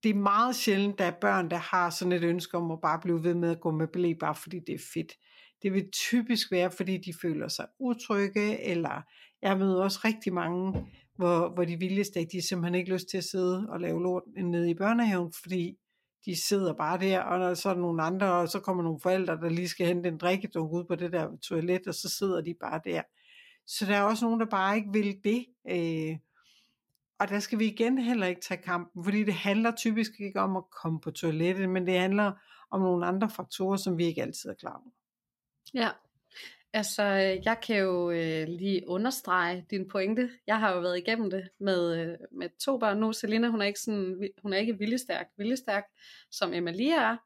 det er meget sjældent, at børn der har sådan et ønske om at bare blive ved med at gå med blæ, bare fordi det er fedt. Det vil typisk være, fordi de føler sig utrygge, eller jeg møder også rigtig mange hvor, hvor de ville ikke, de er simpelthen ikke lyst til at sidde og lave lort nede i børnehaven, fordi de sidder bare der, og der er så er nogle andre, og så kommer nogle forældre, der lige skal hente en drikkeduk ud på det der toilet, og så sidder de bare der. Så der er også nogen, der bare ikke vil det, øh, og der skal vi igen heller ikke tage kampen, fordi det handler typisk ikke om at komme på toilettet, men det handler om nogle andre faktorer, som vi ikke altid er klar over. Ja. Altså, jeg kan jo øh, lige understrege din pointe. Jeg har jo været igennem det med, øh, med to børn nu. Selina, hun er ikke, ikke vildestærk, som Emalia er.